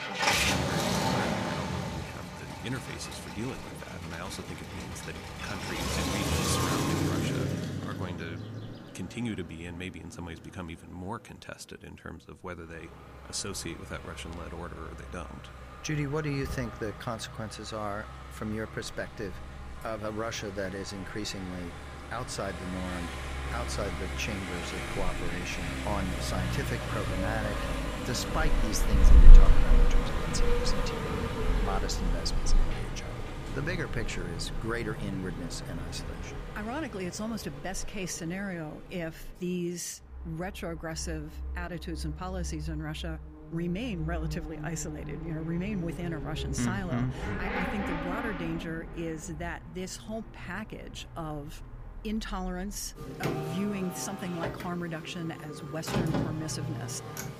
that's going to be very problematic. i don't know that we have the interfaces for dealing with that. and i also think it means that it, countries and regions surrounding russia are going to continue to be and maybe in some ways become even more contested in terms of whether they associate with that russian led order or they don't. Judy, what do you think the consequences are from your perspective of a russia that is increasingly outside the norm, outside the chambers of cooperation on scientific programmatic despite these things that we talk about in terms of NCDs and TB and in modest investments in WHO? The bigger picture is greater inwardness and isolation. Ironically, it's almost a best case scenario if these retroaggressive attitudes and policies in Russia remain relatively isolated, you know remain within a Russian silo, mm-hmm. I, I think the broader danger is that this whole package of intolerance, of viewing something like harm reduction as Western permissiveness,